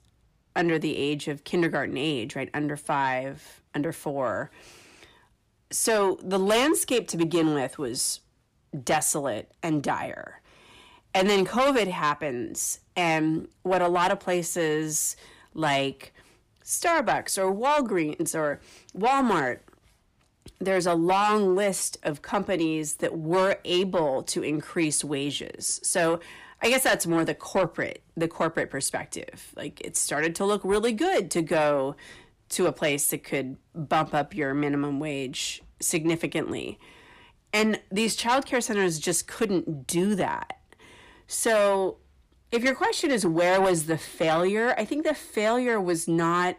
under the age of kindergarten age, right? Under five, under four. So, the landscape to begin with was desolate and dire. And then COVID happens, and what a lot of places like Starbucks or Walgreens or Walmart, there's a long list of companies that were able to increase wages. So, I guess that's more the corporate the corporate perspective. Like it started to look really good to go to a place that could bump up your minimum wage significantly. And these child care centers just couldn't do that. So, if your question is where was the failure? I think the failure was not